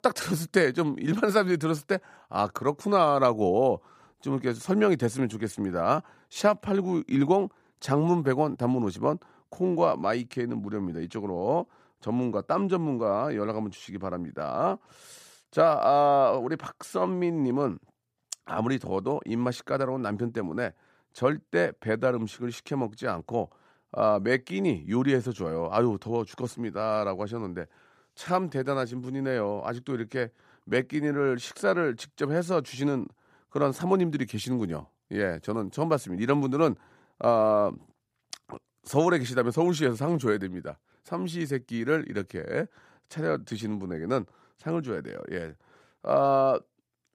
들었을 때좀 일반 사람들이 들었을 때아 그렇구나라고 좀 이렇게 설명이 됐으면 좋겠습니다. #8910장문 100원 단문 50원 콩과 마이크는 무료입니다. 이쪽으로 전문가 땀 전문가 연락 한번 주시기 바랍니다. 자아 우리 박선민님은 아무리 더워도 입맛이 까다로운 남편 때문에 절대 배달 음식을 시켜 먹지 않고. 아매기니 요리해서 줘요. 아유 더워 죽었습니다라고 하셨는데 참 대단하신 분이네요. 아직도 이렇게 매기니를 식사를 직접 해서 주시는 그런 사모님들이 계시는군요. 예, 저는 처음 봤습니다. 이런 분들은 아 서울에 계시다면 서울시에서 상 줘야 됩니다. 삼시세끼를 이렇게 차려 드시는 분에게는 상을 줘야 돼요. 예, 아